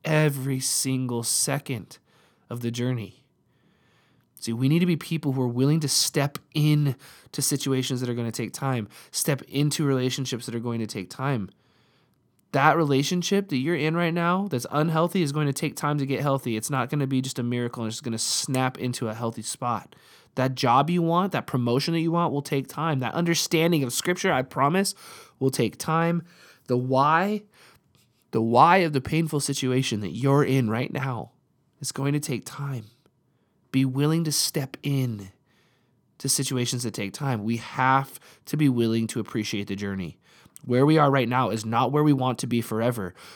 every single second of the journey. See, we need to be people who are willing to step in to situations that are going to take time, step into relationships that are going to take time. That relationship that you're in right now that's unhealthy is going to take time to get healthy. It's not going to be just a miracle and it's just going to snap into a healthy spot. That job you want, that promotion that you want will take time. That understanding of scripture, I promise, will take time. The why, the why of the painful situation that you're in right now is going to take time. Be willing to step in to situations that take time. We have to be willing to appreciate the journey. Where we are right now is not where we want to be forever.